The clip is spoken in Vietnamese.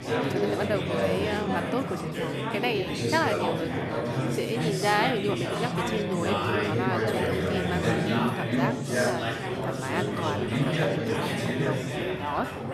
chúng ta sẽ bắt đầu với mặt tốt của truyền thống cái này chắc là nhiều người cũng dễ nhìn ra ấy Như mà mình cũng nhắc về trên rồi ấy đó là truyền thống thì mang đến cho cảm giác rất là thoải mái an toàn và cảm giác mình thuộc về một cộng đồng một nơi nào đó